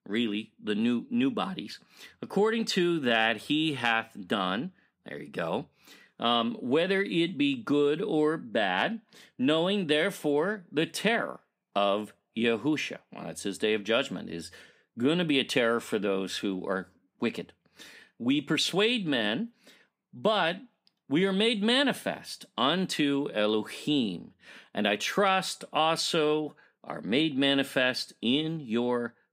really, the new, new bodies, according to that he hath done. There you go. Um, whether it be good or bad, knowing therefore the terror of Yahusha. Well, that's his day of judgment is going to be a terror for those who are wicked. We persuade men, but we are made manifest unto Elohim, and I trust also are made manifest in your